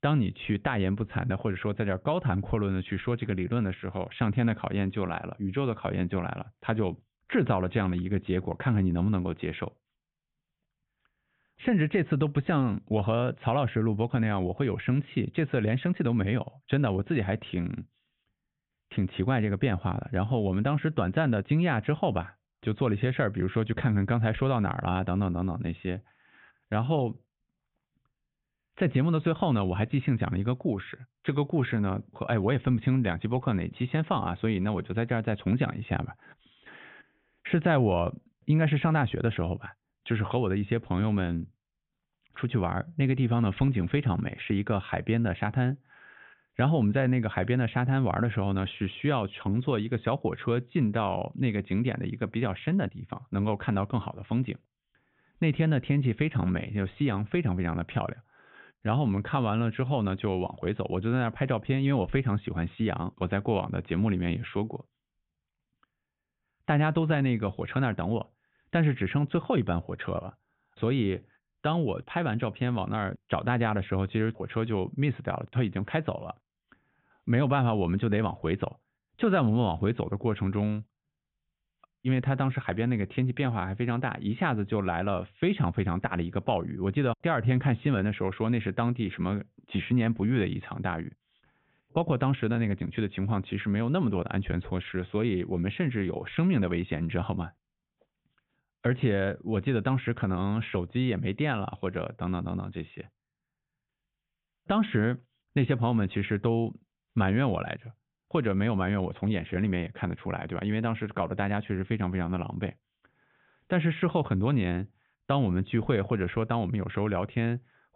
当你去大言不惭的，或者说在这高谈阔论的去说这个理论的时候，上天的考验就来了，宇宙的考验就来了，他就制造了这样的一个结果，看看你能不能够接受。甚至这次都不像我和曹老师录播课那样，我会有生气，这次连生气都没有，真的，我自己还挺。挺奇怪这个变化的，然后我们当时短暂的惊讶之后吧，就做了一些事儿，比如说去看看刚才说到哪儿了、啊、等等等等那些。然后在节目的最后呢，我还即兴讲了一个故事。这个故事呢，哎，我也分不清两期播客哪期先放啊，所以呢，我就在这儿再重讲一下吧。是在我应该是上大学的时候吧，就是和我的一些朋友们出去玩儿，那个地方的风景非常美，是一个海边的沙滩。然后我们在那个海边的沙滩玩的时候呢，是需要乘坐一个小火车进到那个景点的一个比较深的地方，能够看到更好的风景。那天的天气非常美，就夕阳非常非常的漂亮。然后我们看完了之后呢，就往回走，我就在那儿拍照片，因为我非常喜欢夕阳。我在过往的节目里面也说过，大家都在那个火车那儿等我，但是只剩最后一班火车了，所以。当我拍完照片往那儿找大家的时候，其实火车就 miss 掉了，它已经开走了，没有办法，我们就得往回走。就在我们往回走的过程中，因为它当时海边那个天气变化还非常大，一下子就来了非常非常大的一个暴雨。我记得第二天看新闻的时候说，那是当地什么几十年不遇的一场大雨。包括当时的那个景区的情况，其实没有那么多的安全措施，所以我们甚至有生命的危险，你知道吗？而且我记得当时可能手机也没电了，或者等等等等这些。当时那些朋友们其实都埋怨我来着，或者没有埋怨我，从眼神里面也看得出来，对吧？因为当时搞得大家确实非常非常的狼狈。但是事后很多年，当我们聚会，或者说当我们有时候聊天